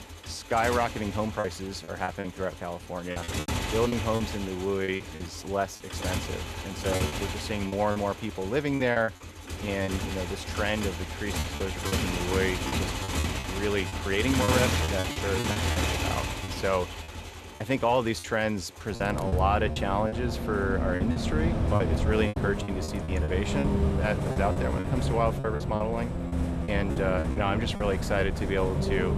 skyrocketing home prices are happening throughout California. Building homes in the Wui is less expensive, and so we're just seeing more and more people living there. And you know, this trend of increased exposure growth in the Wui is just really creating more risk that insurers have to think about. And so, I think all of these trends present a lot of challenges for our industry, but it's really encouraging to see the innovation that is out there when it comes to wildfire risk modeling. And uh, you know, I'm just really excited to be able to.